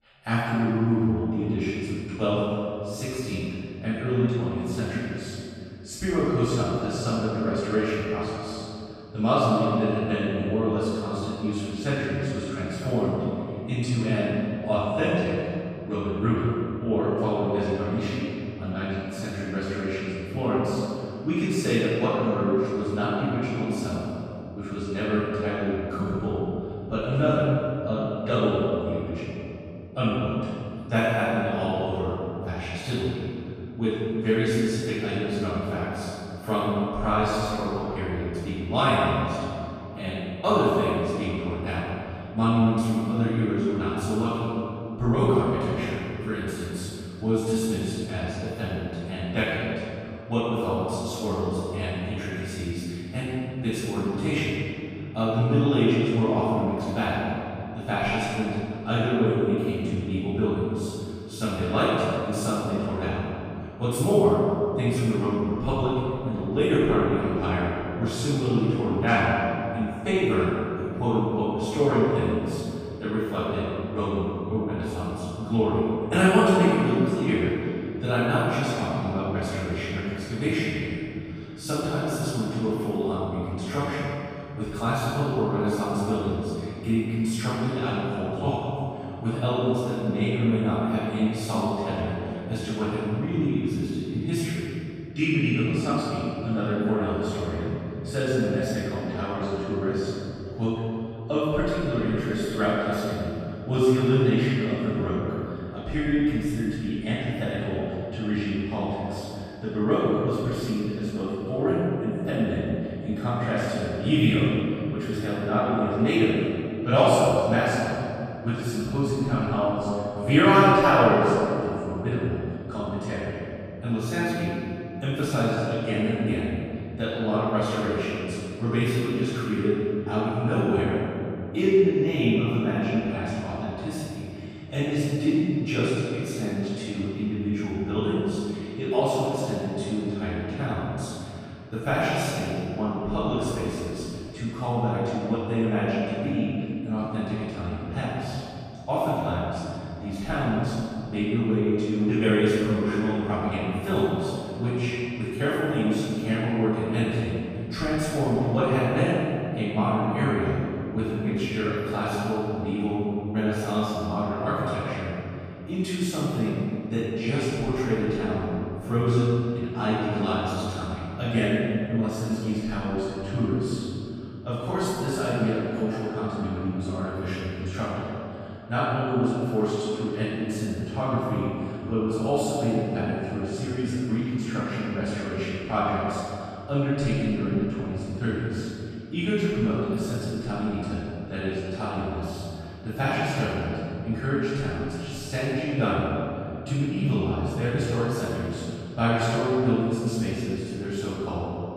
after the removal of the additions of the 12th sixteenth and early twentieth centuries. Spiro Kostov has summed up the restoration process. The mausoleum that had been in more or less constant use for centuries was transformed into an authentic Roman ruin. Or, following Desibardici on nineteenth century restorations in Florence, we could say that what emerged was not the original itself, which was never entirely recoupable, but another, a double of the original. Unquote. That happened all over Fascist Italy, with very specific items and artifacts from prized historical periods being lionized and other things being torn down. Monuments from other eras were not so lucky. Baroque architecture, for instance, was dismissed as effeminate and decadent, what with all its swirls and intricacies and bits of ornamentation. Uh, the Middle Ages were often a mixed bag. The fascist went either way when it came to medieval buildings some they liked and some they tore down what's more things from the roman republic and the later part of the empire were similarly torn down in favour of quote unquote, restoring things that reflected roman or renaissance glory and i want to make it really clear that i'm not just talking about restoration or excavation here. Sometimes this went to a full-on reconstruction, with classical or renaissance buildings getting constructed out of whole cloth, with elements that may or may not have any solid tether as to what had really existed in history. D. Medieval another Cornell historian, says in an essay called Towers and Tourists. Of particular interest throughout Tuscany was the elimination of the Baroque, a period considered to be antithetical to regime politics. The Baroque was perceived as both foreign and feminine in contrast to the Medievio, which was hailed not only as native, but also as masculine, with its imposing town halls, virile towers, and formidable condottieri. And Lasansky emphasizes again and again that a lot of restorations were basically just created out of nowhere in the name of imagined past authenticity. And this didn't just extend to individual buildings. It also extended to entire towns. The fascist state wanted public spaces to call back to what they imagined to be an authentic Italian past. Oftentimes, these towns made their way into the various promotional and propaganda films, which with careful use of camera work and editing transformed what had been a modern area with a mixture of classical, medieval, Renaissance, and modern architecture, into something that just portrayed a town frozen in idealized time. Again, from Lesinski's towers and tourists. Of course, this idea of cultural continuity was artificially constructed. Not only was it forced through edited cinematography, but it was also made emphatic through a series of reconstruction and restoration projects undertaken during the twenties and thirties. Eager to promote a sense of Italianità—that is, Italianness—the fascist government encouraged towns such as San Gimignano to medievalize their historic centers by restoring buildings and spaces to their so-called